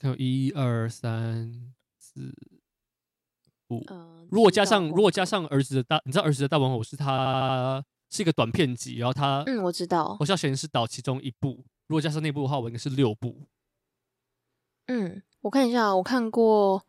看一二三四。1, 2, 3, 五、嗯、如果加上如果加上儿子的大，你知道儿子的大王偶是他是一个短片集，然后他嗯，我知道，我选的是导其中一部。如果加上那部的话，我应该是六部。嗯，我看一下，我看过